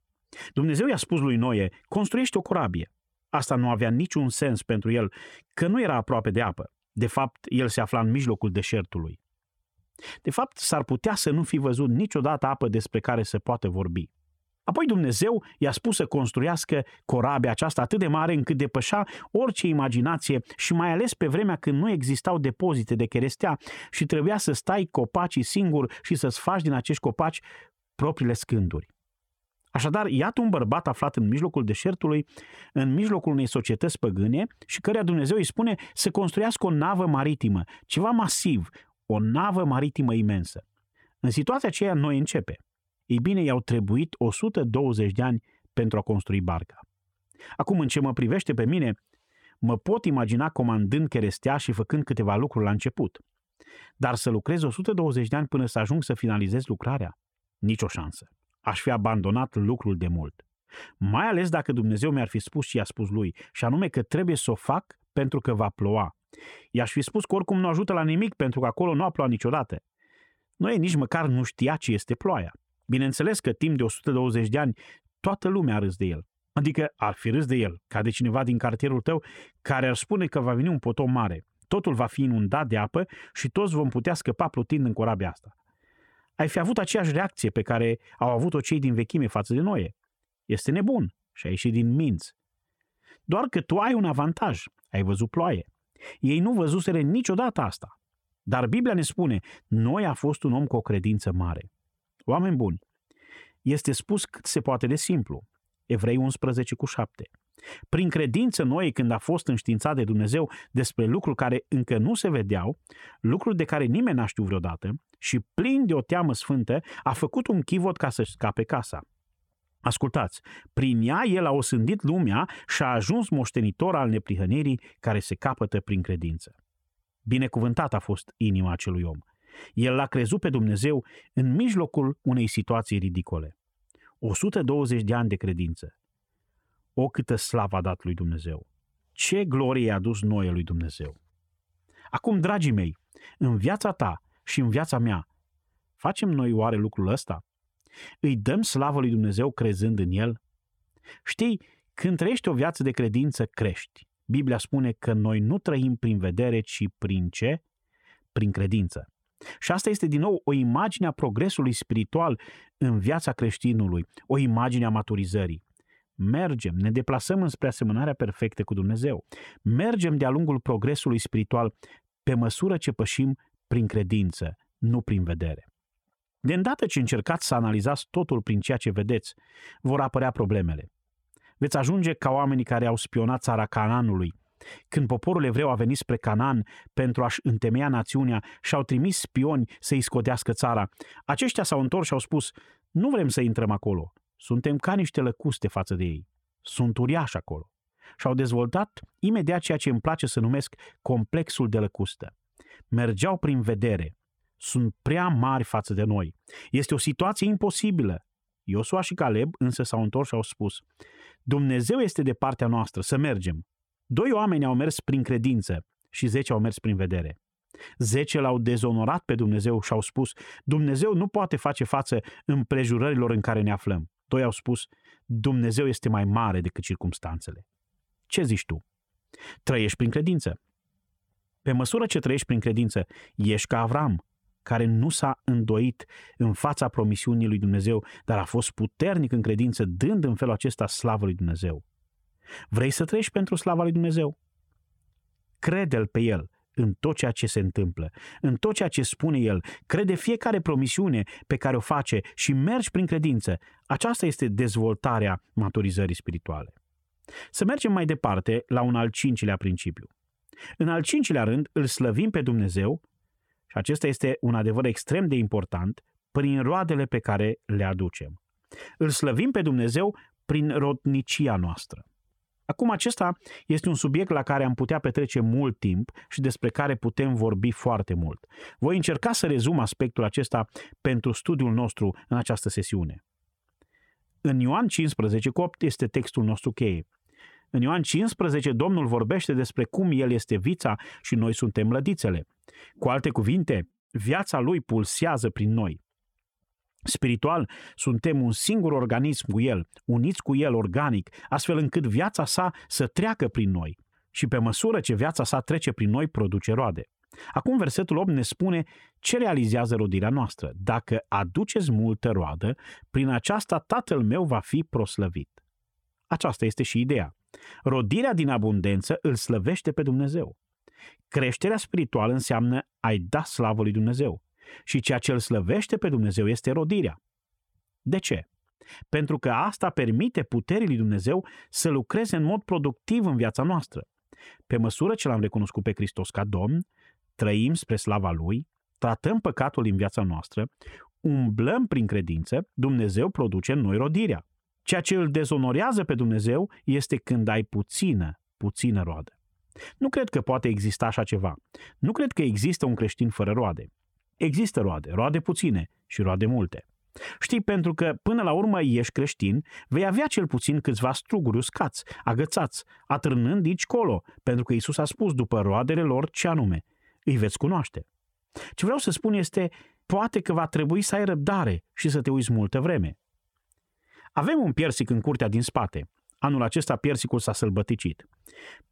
Dumnezeu i-a spus lui Noie, construiește o corabie. Asta nu avea niciun sens pentru el, că nu era aproape de apă. De fapt, el se afla în mijlocul deșertului. De fapt, s-ar putea să nu fi văzut niciodată apă despre care se poate vorbi. Apoi, Dumnezeu i-a spus să construiască corabia aceasta atât de mare încât depășea orice imaginație și mai ales pe vremea când nu existau depozite de cherestea și trebuia să stai copacii singuri și să-ți faci din acești copaci propriile scânduri. Așadar, iată un bărbat aflat în mijlocul deșertului, în mijlocul unei societăți păgâne și căreia Dumnezeu îi spune să construiască o navă maritimă, ceva masiv, o navă maritimă imensă. În situația aceea noi începe. Ei bine, i-au trebuit 120 de ani pentru a construi barca. Acum, în ce mă privește pe mine, mă pot imagina comandând cherestea și făcând câteva lucruri la început. Dar să lucrez 120 de ani până să ajung să finalizez lucrarea? Nicio o șansă aș fi abandonat lucrul de mult. Mai ales dacă Dumnezeu mi-ar fi spus și i-a spus lui, și anume că trebuie să o fac pentru că va ploa. I-aș fi spus că oricum nu ajută la nimic pentru că acolo nu a plouat niciodată. Noi nici măcar nu știa ce este ploaia. Bineînțeles că timp de 120 de ani toată lumea a râs de el. Adică ar fi râs de el, ca de cineva din cartierul tău care ar spune că va veni un potom mare. Totul va fi inundat de apă și toți vom putea scăpa plutind în corabia asta ai fi avut aceeași reacție pe care au avut-o cei din vechime față de noi. Este nebun și a ieșit din minți. Doar că tu ai un avantaj, ai văzut ploaie. Ei nu văzusele niciodată asta. Dar Biblia ne spune, noi a fost un om cu o credință mare. Oameni buni, este spus cât se poate de simplu. Evrei 11 cu 7. Prin credință noi când a fost înștiințat de Dumnezeu despre lucruri care încă nu se vedeau, lucruri de care nimeni n-a știut vreodată și plin de o teamă sfântă, a făcut un chivot ca să-și scape casa. Ascultați, prin ea el a osândit lumea și a ajuns moștenitor al neprihănirii care se capătă prin credință. Binecuvântat a fost inima acelui om. El l-a crezut pe Dumnezeu în mijlocul unei situații ridicole. 120 de ani de credință, o câtă slavă a dat lui Dumnezeu. Ce glorie a dus noi lui Dumnezeu. Acum, dragii mei, în viața ta și în viața mea, facem noi oare lucrul ăsta? Îi dăm slavă lui Dumnezeu crezând în el? Știi, când trăiești o viață de credință, crești. Biblia spune că noi nu trăim prin vedere, ci prin ce? Prin credință. Și asta este din nou o imagine a progresului spiritual în viața creștinului, o imagine a maturizării. Mergem, ne deplasăm înspre asemănarea perfectă cu Dumnezeu. Mergem de-a lungul progresului spiritual pe măsură ce pășim prin credință, nu prin vedere. De îndată ce încercați să analizați totul prin ceea ce vedeți, vor apărea problemele. Veți ajunge ca oamenii care au spionat țara Cananului, când poporul evreu a venit spre Canan pentru a-și întemeia națiunea și au trimis spioni să-i scodească țara. Aceștia s-au întors și au spus, nu vrem să intrăm acolo. Suntem ca niște lăcuste față de ei. Sunt uriași acolo. Și-au dezvoltat imediat ceea ce îmi place să numesc complexul de lăcustă. Mergeau prin vedere. Sunt prea mari față de noi. Este o situație imposibilă. Iosua și Caleb însă s-au întors și au spus: Dumnezeu este de partea noastră, să mergem. Doi oameni au mers prin credință și zece au mers prin vedere. Zece l-au dezonorat pe Dumnezeu și au spus: Dumnezeu nu poate face față împrejurărilor în care ne aflăm. Toi au spus, Dumnezeu este mai mare decât circumstanțele. Ce zici tu? Trăiești prin credință. Pe măsură ce trăiești prin credință, ești ca Avram, care nu s-a îndoit în fața promisiunii lui Dumnezeu, dar a fost puternic în credință, dând în felul acesta slavă lui Dumnezeu. Vrei să trăiești pentru slava lui Dumnezeu? Crede-L pe El, în tot ceea ce se întâmplă, în tot ceea ce spune El, crede fiecare promisiune pe care o face și mergi prin credință. Aceasta este dezvoltarea maturizării spirituale. Să mergem mai departe la un al cincilea principiu. În al cincilea rând, îl slăvim pe Dumnezeu, și acesta este un adevăr extrem de important, prin roadele pe care le aducem. Îl slăvim pe Dumnezeu prin rodnicia noastră. Acum acesta este un subiect la care am putea petrece mult timp și despre care putem vorbi foarte mult. Voi încerca să rezum aspectul acesta pentru studiul nostru în această sesiune. În Ioan 15, 8 este textul nostru cheie. În Ioan 15, Domnul vorbește despre cum El este vița și noi suntem lădițele. Cu alte cuvinte, viața Lui pulsează prin noi spiritual, suntem un singur organism cu el, uniți cu el organic, astfel încât viața sa să treacă prin noi. Și pe măsură ce viața sa trece prin noi, produce roade. Acum versetul 8 ne spune ce realizează rodirea noastră. Dacă aduceți multă roadă, prin aceasta tatăl meu va fi proslăvit. Aceasta este și ideea. Rodirea din abundență îl slăvește pe Dumnezeu. Creșterea spirituală înseamnă ai da slavă lui Dumnezeu. Și ceea ce îl slăvește pe Dumnezeu este rodirea. De ce? Pentru că asta permite puterii lui Dumnezeu să lucreze în mod productiv în viața noastră. Pe măsură ce l-am recunoscut pe Hristos ca Domn, trăim spre slava Lui, tratăm păcatul în viața noastră, umblăm prin credință, Dumnezeu produce în noi rodirea. Ceea ce îl dezonorează pe Dumnezeu este când ai puțină, puțină roadă. Nu cred că poate exista așa ceva. Nu cred că există un creștin fără roade. Există roade, roade puține și roade multe. Știi, pentru că până la urmă ești creștin, vei avea cel puțin câțiva struguri uscați, agățați, atârnând ci colo, pentru că Isus a spus după roadele lor ce anume, îi veți cunoaște. Ce vreau să spun este, poate că va trebui să ai răbdare și să te uiți multă vreme. Avem un piersic în curtea din spate. Anul acesta piersicul s-a sălbăticit.